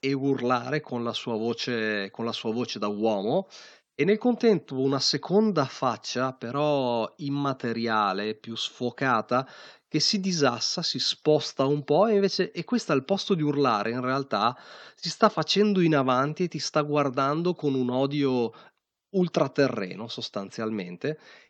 e urlare con la sua voce, con la sua voce da uomo. E nel contempo una seconda faccia, però immateriale, più sfocata, che si disassa, si sposta un po' e invece... E questa, al posto di urlare, in realtà, si sta facendo in avanti e ti sta guardando con un odio ultraterreno, sostanzialmente,